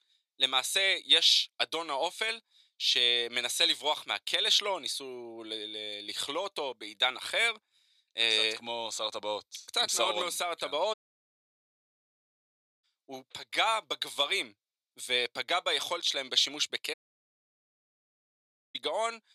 למעשה יש אדון האופל שמנסה לברוח מהכלא שלו, ניסו לכלוא אותו בעידן אחר. קצת כמו שר הטבעות. קצת מאוד מאוד מסרט הטבעות, הוא פגע בגברים ופגע ביכולת שלהם בשימוש בקסם, לשיגעון